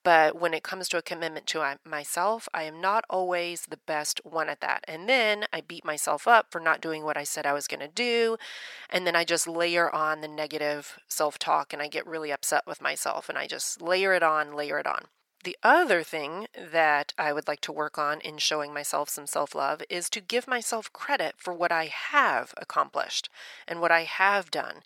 But when it comes to a commitment to myself, I am not always the best one at that. And then I beat myself up for not doing what I said I was going to do. And then I just layer on the negative self talk and I get really upset with myself and I just layer it on, layer it on. The other thing that I would like to work on in showing myself some self love is to give myself credit for what I have accomplished and what I have done,